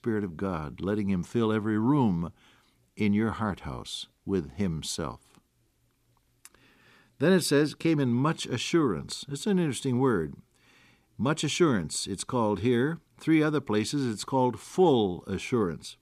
of God, letting him fill every room in your heart house with himself. Then it says came in much assurance. It's an interesting word. Much assurance it's called here, three other places it's called full assurance.